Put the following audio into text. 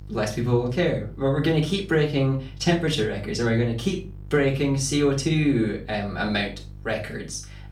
less people will care but we're going to keep breaking temperature records and we're going to keep breaking CO2 um, amount records